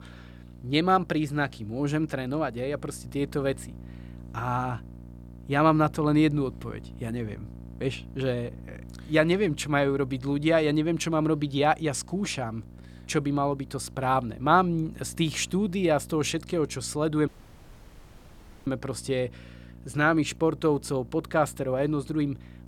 nemám príznaky, môžem trénovať, hej? ja proste tieto veci. A ja mám na to len jednu odpoveď. Ja neviem. Vieš, že ja neviem, čo majú robiť ľudia, ja neviem, čo mám robiť ja, ja skúšam čo by malo byť to správne. Mám z tých štúdií a z toho všetkého, čo sledujeme proste známych športovcov, podcasterov a jedno s druhým,